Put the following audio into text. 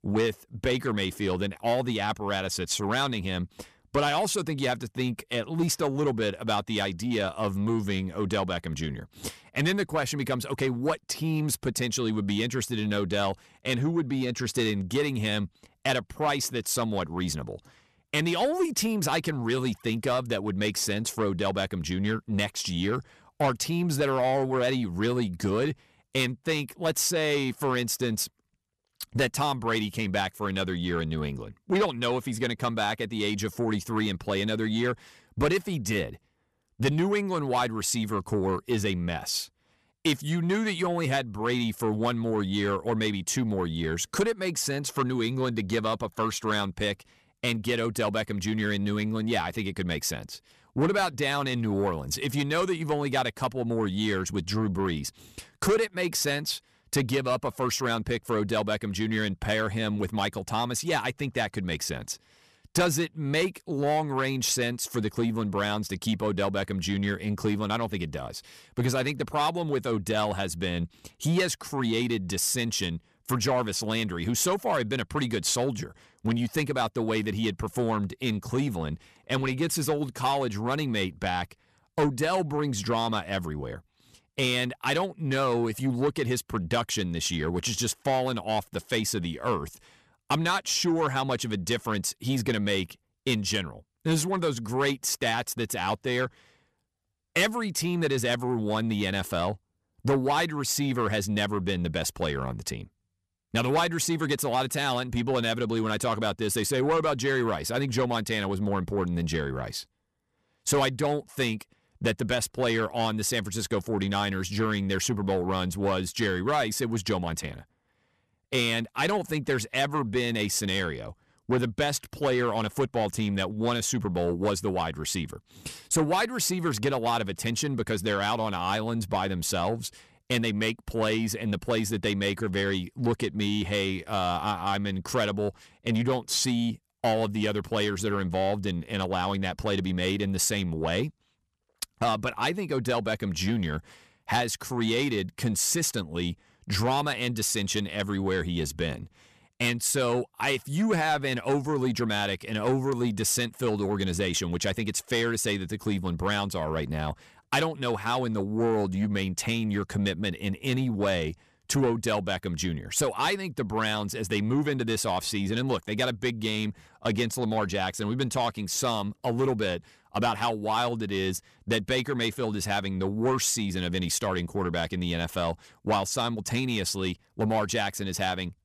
with Baker Mayfield and all the apparatus that's surrounding him. But I also think you have to think at least a little bit about the idea of moving Odell Beckham Jr. And then the question becomes okay, what teams potentially would be interested in Odell and who would be interested in getting him at a price that's somewhat reasonable? And the only teams I can really think of that would make sense for Odell Beckham Jr. next year are teams that are already really good. And think, let's say, for instance, that Tom Brady came back for another year in New England. We don't know if he's going to come back at the age of 43 and play another year. But if he did, the New England wide receiver core is a mess. If you knew that you only had Brady for one more year or maybe two more years, could it make sense for New England to give up a first round pick? And get Odell Beckham Jr. in New England? Yeah, I think it could make sense. What about down in New Orleans? If you know that you've only got a couple more years with Drew Brees, could it make sense to give up a first round pick for Odell Beckham Jr. and pair him with Michael Thomas? Yeah, I think that could make sense. Does it make long range sense for the Cleveland Browns to keep Odell Beckham Jr. in Cleveland? I don't think it does because I think the problem with Odell has been he has created dissension. For Jarvis Landry, who so far had been a pretty good soldier when you think about the way that he had performed in Cleveland. And when he gets his old college running mate back, Odell brings drama everywhere. And I don't know if you look at his production this year, which has just fallen off the face of the earth. I'm not sure how much of a difference he's going to make in general. This is one of those great stats that's out there. Every team that has ever won the NFL, the wide receiver has never been the best player on the team. Now, the wide receiver gets a lot of talent. People inevitably, when I talk about this, they say, What about Jerry Rice? I think Joe Montana was more important than Jerry Rice. So I don't think that the best player on the San Francisco 49ers during their Super Bowl runs was Jerry Rice. It was Joe Montana. And I don't think there's ever been a scenario where the best player on a football team that won a Super Bowl was the wide receiver. So wide receivers get a lot of attention because they're out on islands by themselves. And they make plays, and the plays that they make are very look at me, hey, uh, I, I'm incredible. And you don't see all of the other players that are involved in, in allowing that play to be made in the same way. Uh, but I think Odell Beckham Jr. has created consistently drama and dissension everywhere he has been. And so I, if you have an overly dramatic and overly dissent filled organization, which I think it's fair to say that the Cleveland Browns are right now i don't know how in the world you maintain your commitment in any way to odell beckham jr. so i think the browns, as they move into this offseason, and look, they got a big game against lamar jackson. we've been talking some, a little bit, about how wild it is that baker mayfield is having the worst season of any starting quarterback in the nfl, while simultaneously lamar jackson is having